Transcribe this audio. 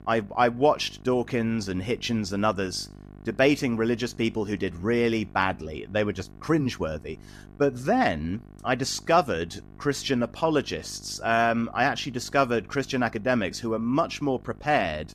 I, I watched Dawkins and Hitchens and others debating religious people who did really badly. They were just cringeworthy. But then I discovered Christian apologists. Um, I actually discovered Christian academics who were much more prepared